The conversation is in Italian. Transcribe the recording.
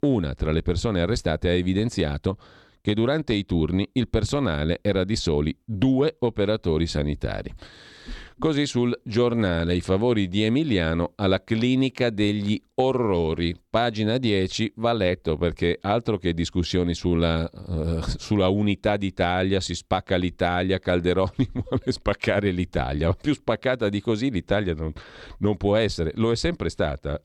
una tra le persone arrestate ha evidenziato che durante i turni il personale era di soli due operatori sanitari. Così sul giornale, i favori di Emiliano alla clinica degli orrori, pagina 10, va letto perché altro che discussioni sulla, uh, sulla unità d'Italia, si spacca l'Italia, Calderoni vuole spaccare l'Italia, ma più spaccata di così l'Italia non, non può essere, lo è sempre stata,